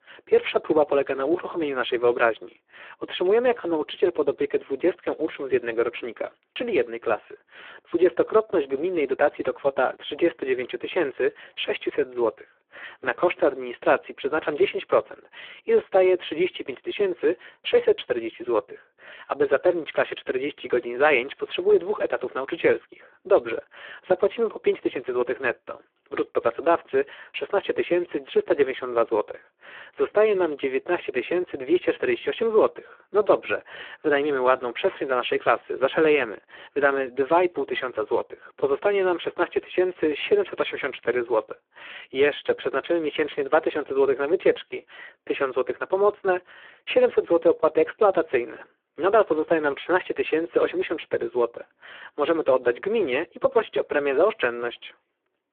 Pierwsza próba polega na uruchomieniu naszej wyobraźni. Otrzymujemy jako nauczyciel pod opiekę 20 uczniów z jednego rocznika, czyli jednej klasy. Dwudziestokrotność gminnej dotacji to kwota 39 600 zł. Na koszty administracji przeznaczam 10% i zostaje 35 640 zł. Aby zapewnić klasie 40 godzin zajęć, potrzebuję dwóch etatów nauczycielskich. Dobrze, zapłacimy po 5000 zł netto. Brutto pracodawcy 16 392 zł. Zostaje nam 19 248 zł. No dobrze. wydajmy ładną przestrzeń dla naszej klasy. Zaszelejemy. Wydamy 2500 zł. Pozostanie nam 16 784 zł. Jeszcze przeznaczymy miesięcznie 2000 zł na wycieczki, 1000 zł na pomocne, 700 zł opłaty eksploatacyjne. Nadal pozostaje nam 13 084 zł. Możemy to oddać gminie i poprosić o premię za oszczędność.